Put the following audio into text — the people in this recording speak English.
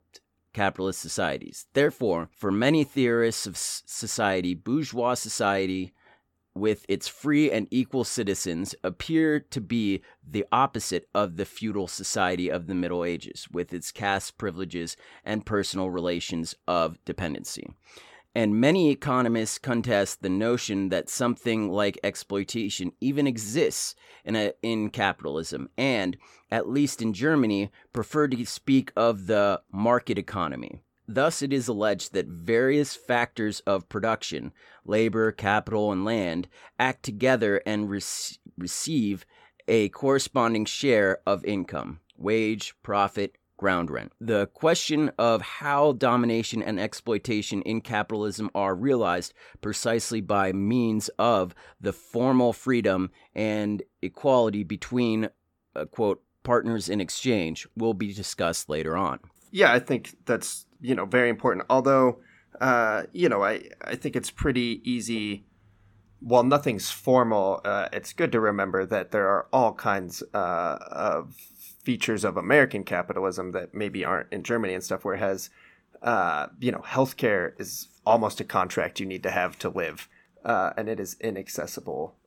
capitalist societies. Therefore, for many theorists of society, bourgeois society with its free and equal citizens appear to be the opposite of the feudal society of the Middle Ages with its caste privileges and personal relations of dependency. And many economists contest the notion that something like exploitation even exists in, a, in capitalism, and, at least in Germany, prefer to speak of the market economy. Thus, it is alleged that various factors of production, labor, capital, and land, act together and re- receive a corresponding share of income, wage, profit, ground rent the question of how domination and exploitation in capitalism are realized precisely by means of the formal freedom and equality between uh, quote partners in exchange will be discussed later on yeah i think that's you know very important although uh, you know i i think it's pretty easy while nothing's formal uh, it's good to remember that there are all kinds uh of Features of American capitalism that maybe aren't in Germany and stuff, where it has, uh, you know, healthcare is almost a contract you need to have to live, uh, and it is inaccessible